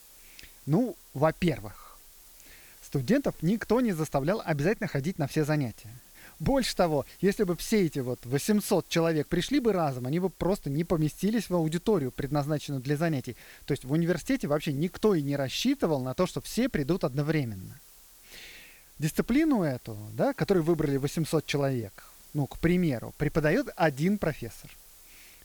Ну, во-первых, Студентов никто не заставлял обязательно ходить на все занятия. Больше того, если бы все эти вот 800 человек пришли бы разом, они бы просто не поместились в аудиторию, предназначенную для занятий. То есть в университете вообще никто и не рассчитывал на то, что все придут одновременно. Дисциплину эту, да, которую выбрали 800 человек, ну, к примеру, преподает один профессор.